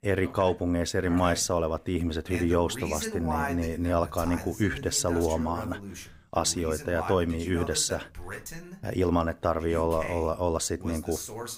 eri kaupungeissa, eri maissa olevat ihmiset hyvin joustavasti, niin, niin, niin alkaa niin yhdessä luomaan asioita ja toimii yhdessä ilman, että tarvii olla, olla, olla sit, niin